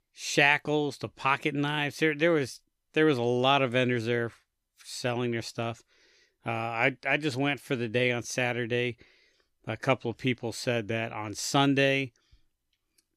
shackles to pocket knives there, there was there was a lot of vendors there selling their stuff uh, I, I just went for the day on saturday a couple of people said that on sunday